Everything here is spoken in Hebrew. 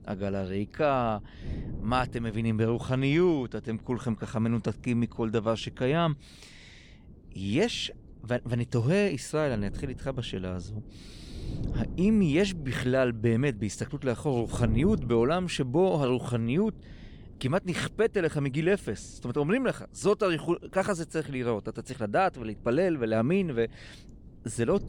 עגל ריקה מה אתם מבינים ברוחניות אתם כולכם ככה מנותקים מכל דבר שקיים. יש ואני תוהה ישראל אני אתחיל איתך בשאלה הזו האם יש בכלל באמת בהסתכלות לאחור רוחניות בעולם שבו הרוחניות כמעט נכפת אליך מגיל אפס זאת אומרים לך זאת הריחו ככה זה צריך לראות אתה צריך לדעת ולהתפלל ולהאמין וזה לא